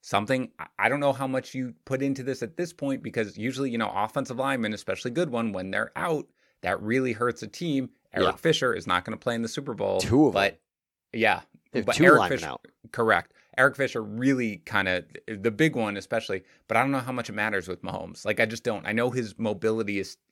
Something, I don't know how much you put into this at this point because usually, you know, offensive linemen, especially good one, when they're out, that really hurts a team. Eric yeah. Fisher is not going to play in the Super Bowl. Two of them. But, yeah. But two Eric linemen Fisher, out. Correct. Eric Fisher really kind of the big one, especially, but I don't know how much it matters with Mahomes. Like, I just don't. I know his mobility is